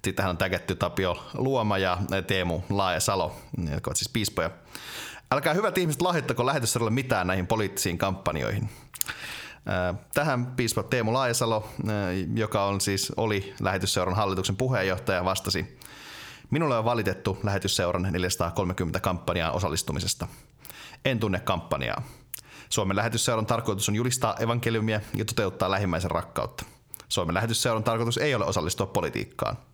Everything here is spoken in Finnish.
Tähän on täketty Tapio Luoma ja Teemu Laajasalo, jotka ovat siis piispoja. Älkää hyvät ihmiset lahjoittako lähetysseuralle mitään näihin poliittisiin kampanjoihin. Tähän piispa Teemu Laajasalo, joka on siis oli lähetysseuran hallituksen puheenjohtaja, vastasi. Minulle on valitettu lähetysseuran 430 kampanjaan osallistumisesta. En tunne kampanjaa. Suomen lähetysseuran tarkoitus on julistaa evankeliumia ja toteuttaa lähimmäisen rakkautta. Suomen lähetysseuran tarkoitus ei ole osallistua politiikkaan.